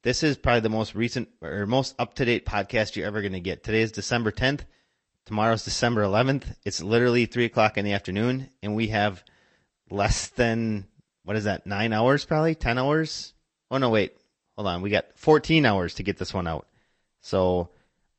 this is probably the most recent or most up-to-date podcast you're ever going to get. Today is December 10th. Tomorrow's December 11th. It's literally three o'clock in the afternoon, and we have less than what is that? Nine hours? Probably ten hours? Oh no, wait. Hold on. We got 14 hours to get this one out. So.